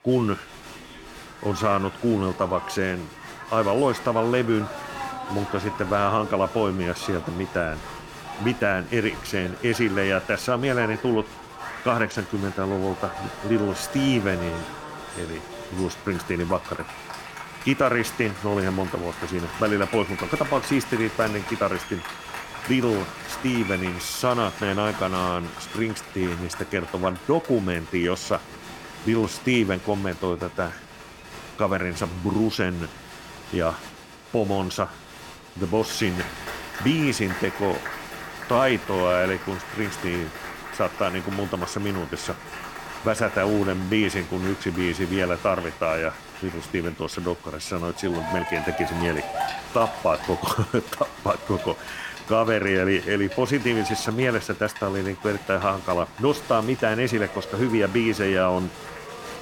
kun on saanut kuunneltavakseen aivan loistavan levyn, mutta sitten vähän hankala poimia sieltä mitään, mitään erikseen esille. Ja tässä on mieleeni tullut 80-luvulta Little Stevenin, eli Bruce Springsteenin vakkari kitaristin, no oli ihan monta vuotta siinä välillä pois, mutta joka tapauksessa Easter bändin kitaristin Lil Stevenin sanat näin aikanaan Springsteenistä kertovan dokumentti, jossa Lil Steven kommentoi tätä kaverinsa Brusen ja Pomonsa The Bossin biisin teko eli kun Springsteen saattaa niin kuin muutamassa minuutissa väsätä uuden biisin, kun yksi biisi vielä tarvitaan, ja Little Steven tuossa Dokkaressa sanoi, että silloin melkein tekisi mieli tappaa koko, tappaa koko kaveri. Eli, eli positiivisessa mielessä tästä oli niin kuin erittäin hankala nostaa mitään esille, koska hyviä biisejä on